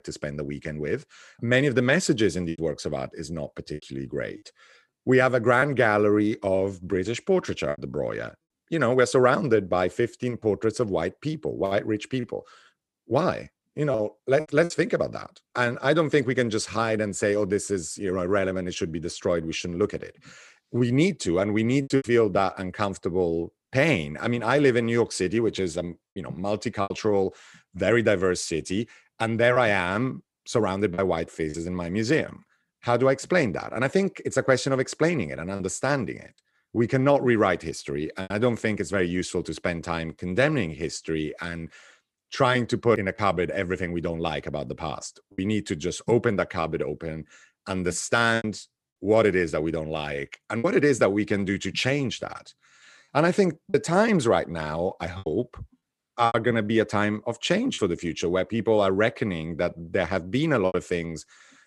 to spend the weekend with many of the messages in these works of art is not particularly great we have a grand gallery of british portraiture at the Breuer. you know we're surrounded by 15 portraits of white people white rich people why you know let let's think about that and i don't think we can just hide and say oh this is you know irrelevant it should be destroyed we shouldn't look at it we need to and we need to feel that uncomfortable pain. I mean I live in New York City which is a you know multicultural very diverse city and there I am surrounded by white faces in my museum. How do I explain that? And I think it's a question of explaining it and understanding it. We cannot rewrite history and I don't think it's very useful to spend time condemning history and trying to put in a cupboard everything we don't like about the past. We need to just open the cupboard open, understand what it is that we don't like and what it is that we can do to change that. And I think the times right now, I hope, are going to be a time of change for the future where people are reckoning that there have been a lot of things